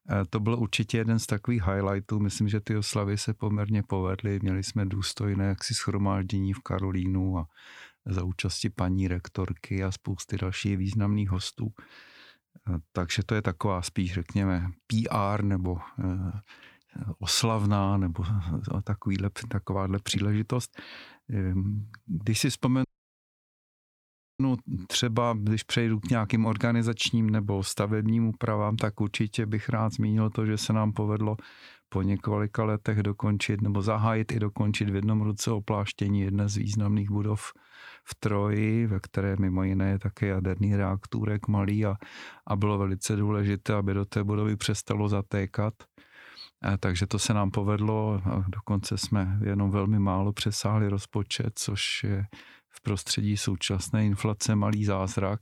to byl určitě jeden z takových highlightů. Myslím, že ty oslavy se poměrně povedly. Měli jsme důstojné si schromáždění v Karolínu a za účasti paní rektorky a spousty dalších významných hostů. Takže to je taková spíš, řekněme, PR nebo oslavná nebo takováhle příležitost. Když si vzpomenu třeba, když přejdu k nějakým organizačním nebo stavebním úpravám, tak určitě bych rád zmínil to, že se nám povedlo po několika letech dokončit nebo zahájit i dokončit v jednom ruce opláštění jedné z významných budov v Troji, ve které mimo jiné je také jaderný reaktůrek malý a, a bylo velice důležité, aby do té budovy přestalo zatékat. Takže to se nám povedlo. A dokonce jsme jenom velmi málo přesáhli rozpočet, což je v prostředí současné inflace malý